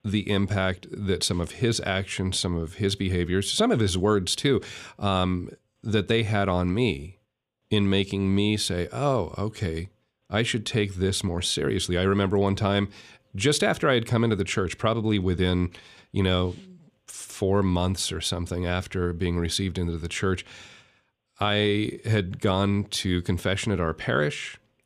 the impact that some of his actions, some of his behaviors, some of his words too, um, that they had on me in making me say, oh, okay. I should take this more seriously. I remember one time, just after I had come into the church, probably within, you know, 4 months or something after being received into the church, I had gone to confession at our parish,